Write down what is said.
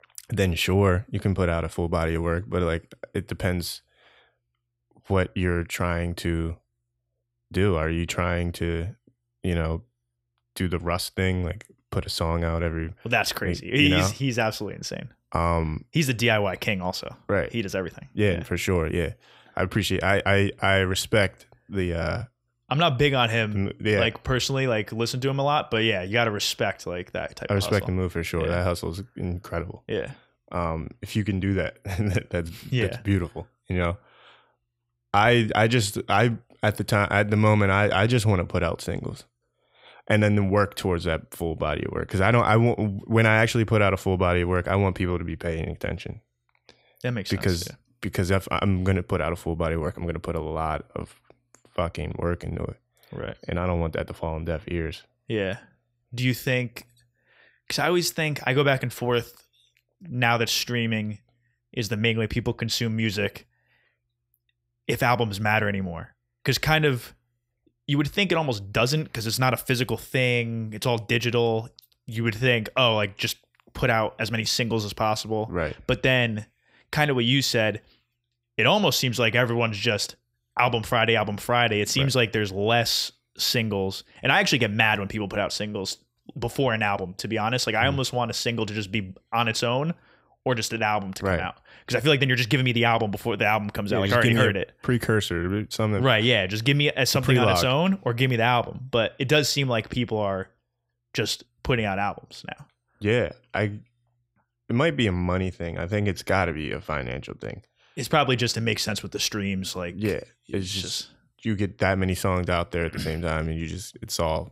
then sure, you can put out a full body of work, but like it depends what you're trying to do are you trying to you know do the rust thing like put a song out every well that's crazy he's know? he's absolutely insane um he's a diy king also right he does everything yeah, yeah. for sure yeah i appreciate I, I i respect the uh i'm not big on him yeah. like personally like listen to him a lot but yeah you gotta respect like that type I of respect hustle. the move for sure yeah. that hustle is incredible yeah um if you can do that that's, that's yeah. beautiful you know i i just i at the time at the moment I, I just want to put out singles and then the work towards that full body of work cuz i don't i want, when i actually put out a full body of work i want people to be paying attention that makes because, sense because because if i'm going to put out a full body of work i'm going to put a lot of fucking work into it right and i don't want that to fall on deaf ears yeah do you think cuz i always think i go back and forth now that streaming is the main way people consume music if albums matter anymore because kind of you would think it almost doesn't because it's not a physical thing it's all digital you would think oh like just put out as many singles as possible right but then kind of what you said it almost seems like everyone's just album friday album friday it seems right. like there's less singles and i actually get mad when people put out singles before an album to be honest like mm. i almost want a single to just be on its own or just an album to right. come out, because I feel like then you're just giving me the album before the album comes yeah, out. Like I already heard it. Precursor, something. Right, yeah. Just give me a, something a on its own, or give me the album. But it does seem like people are just putting out albums now. Yeah, I. It might be a money thing. I think it's got to be a financial thing. It's probably just to make sense with the streams. Like, yeah, it's, it's just, just you get that many songs out there at the same time, and you just it's all